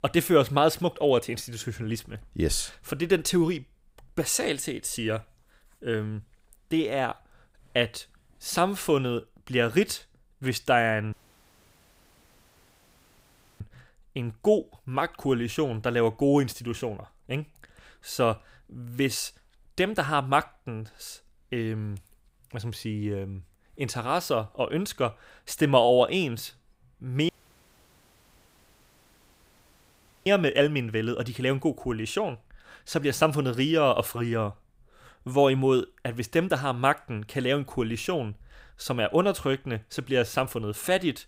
og det fører os meget smukt over til institutionalisme yes. for det er den teori basalt set siger det er at samfundet bliver rigt, hvis der er en en god magtkoalition, der laver gode institutioner. Ikke? Så hvis dem, der har magtens øh, hvad skal man sige, øh, interesser og ønsker, stemmer overens mere med alminvældet, og de kan lave en god koalition, så bliver samfundet rigere og friere. Hvorimod, at hvis dem, der har magten, kan lave en koalition, som er undertrykkende, så bliver samfundet fattigt,